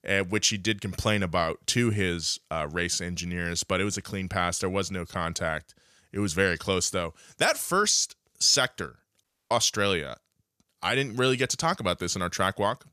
Which he did complain about to his uh, race engineers, but it was a clean pass. There was no contact. It was very close, though. That first sector Australia, I didn't really get to talk about this in our track walk